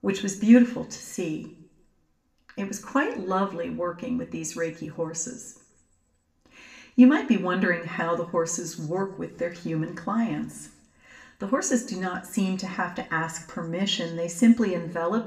which was beautiful to see. It was quite lovely working with these Reiki horses. You might be wondering how the horses work with their human clients. The horses do not seem to have to ask permission, they simply envelop